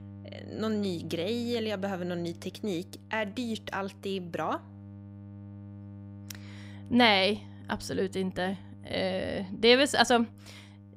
någon ny grej, eller jag behöver någon ny teknik, är dyrt alltid bra? Nej, absolut inte. Det är väl så, alltså...